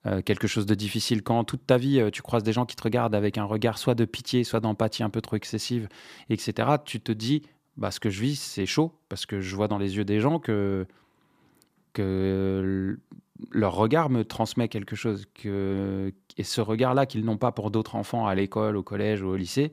euh, quelque chose de difficile quand toute ta vie tu croises des gens qui te regardent avec un regard soit de pitié soit d'empathie un peu trop excessive etc tu te dis bah ce que je vis c'est chaud parce que je vois dans les yeux des gens que que leur regard me transmet quelque chose que et ce regard là qu'ils n'ont pas pour d'autres enfants à l'école au collège ou au lycée